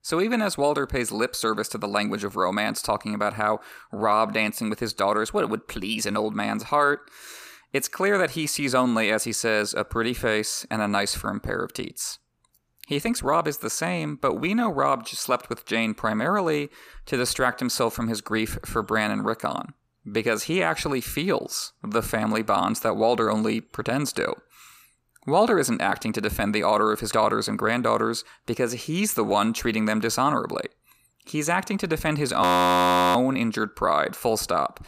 So even as Walder pays lip service to the language of romance, talking about how Rob dancing with his daughters would please an old man's heart, it's clear that he sees only, as he says, a pretty face and a nice firm pair of teats. He thinks Rob is the same, but we know Rob just slept with Jane primarily to distract himself from his grief for Bran and Rickon because he actually feels the family bonds that Walter only pretends to. Walter isn't acting to defend the honor of his daughters and granddaughters because he's the one treating them dishonorably. He's acting to defend his own injured pride full stop,